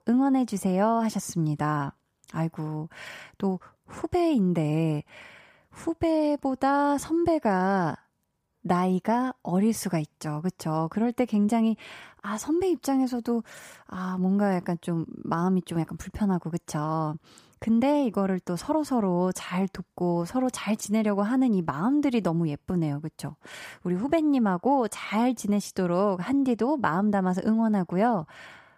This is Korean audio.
응원해 주세요 하셨습니다. 아이고 또 후배인데 후배보다 선배가 나이가 어릴 수가 있죠. 그렇죠? 그럴 때 굉장히 아 선배 입장에서도 아 뭔가 약간 좀 마음이 좀 약간 불편하고 그렇죠. 근데 이거를 또 서로서로 서로 잘 돕고 서로 잘 지내려고 하는 이 마음들이 너무 예쁘네요. 그쵸? 우리 후배님하고 잘 지내시도록 한디도 마음 담아서 응원하고요.